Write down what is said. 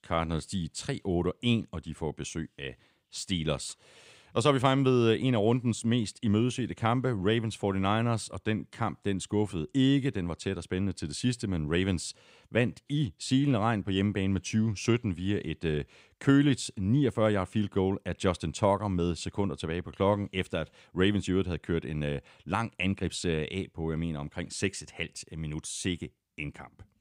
Cardinals, de 3-8-1, og de får besøg af Steelers. Og så er vi fremme ved en af rundens mest imødesete kampe, Ravens 49ers, og den kamp, den skuffede ikke, den var tæt og spændende til det sidste, men Ravens vandt i silende regn på hjemmebane med 20-17 via et uh, køligt 49-yard field goal af Justin Tucker med sekunder tilbage på klokken, efter at Ravens i øvrigt havde kørt en uh, lang angrebs af på, jeg mener, omkring 6,5 minut sikke. En kamp.